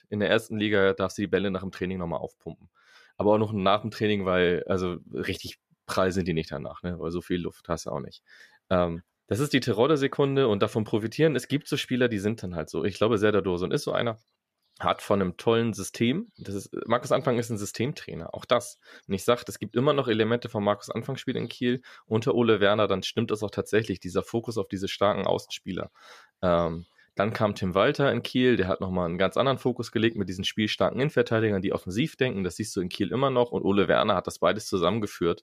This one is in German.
in der ersten Liga darfst du die Bälle nach dem Training nochmal aufpumpen. Aber auch noch nach dem Training, weil, also richtig prall sind die nicht danach, ne? weil so viel Luft hast du auch nicht. Ähm. Das ist die Terror der Sekunde und davon profitieren. Es gibt so Spieler, die sind dann halt so. Ich glaube, Serdar Dorson ist so einer, hat von einem tollen System. Das ist, Markus Anfang ist ein Systemtrainer, auch das. Und ich sage, es gibt immer noch Elemente von Markus Anfang in Kiel. Unter Ole Werner, dann stimmt das auch tatsächlich. Dieser Fokus auf diese starken Außenspieler. Ähm, dann kam Tim Walter in Kiel, der hat nochmal einen ganz anderen Fokus gelegt mit diesen spielstarken Innenverteidigern, die offensiv denken. Das siehst du in Kiel immer noch, und Ole Werner hat das beides zusammengeführt